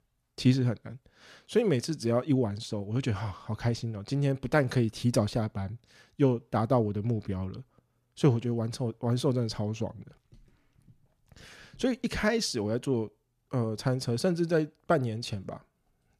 其实很难，所以每次只要一完售，我就觉得啊、哦，好开心哦！今天不但可以提早下班，又达到我的目标了，所以我觉得完成完售真的超爽的。所以一开始我在做呃餐车，甚至在半年前吧